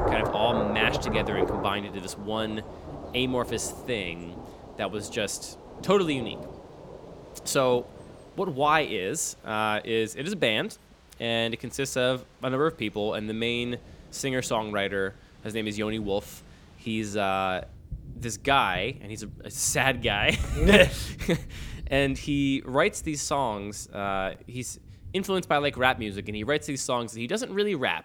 kind of all mashed together and combined into this one amorphous thing that was just totally unique. So, what Y is uh, is it is a band and it consists of a number of people and the main singer songwriter. His name is Yoni Wolf. He's uh, this guy and he's a, a sad guy, and he writes these songs. Uh, he's influenced by like rap music and he writes these songs that he doesn't really